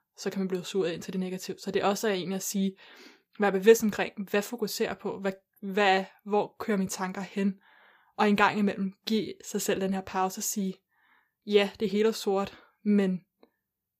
så kan man blive suget ind til det negative. Så det også er også en at sige, vær bevidst omkring, hvad fokuserer på, hvad, hvad, hvor kører mine tanker hen. Og en gang imellem, give sig selv den her pause og sige, ja, det er helt og sort, men